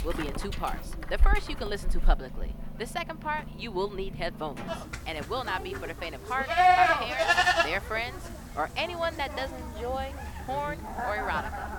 will be in two parts. The first you can listen to publicly. The second part, you will need headphones. And it will not be for the faint of heart, my parents, their friends, or anyone that doesn't enjoy porn or erotica.